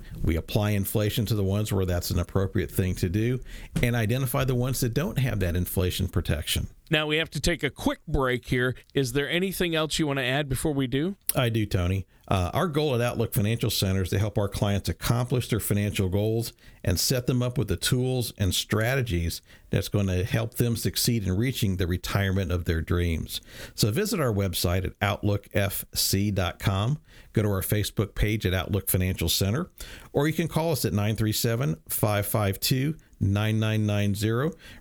we apply inflation to the ones where that's an appropriate thing to do and identify the ones that don't have that inflation protection. Now we have to take a quick break here. Is there anything else you want to add before we do? I do, Tony. Uh, our goal at Outlook Financial Center is to help our clients accomplish their financial goals and set them up with the tools and strategies that's going to help them succeed in reaching the retirement of their dreams. So visit our website at OutlookFC.com. Go to our Facebook page at Outlook Financial Center. Or you can call us at 937 552 9990.